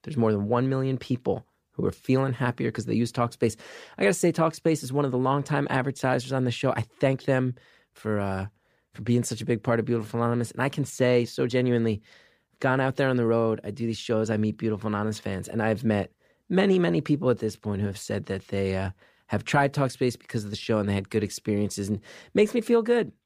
There's more than 1 million people. Who are feeling happier because they use Talkspace? I gotta say, Talkspace is one of the longtime advertisers on the show. I thank them for uh, for being such a big part of Beautiful Anonymous. And I can say so genuinely. Gone out there on the road, I do these shows. I meet Beautiful Anonymous fans, and I've met many, many people at this point who have said that they uh, have tried Talkspace because of the show, and they had good experiences. And it makes me feel good.